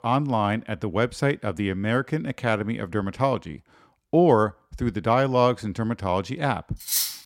online at the website of the American Academy of Dermatology or through the Dialogues in Dermatology app.